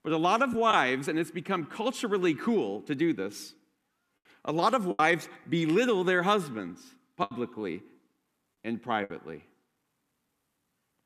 But a lot of wives, and it's become culturally cool to do this, a lot of wives belittle their husbands publicly and privately.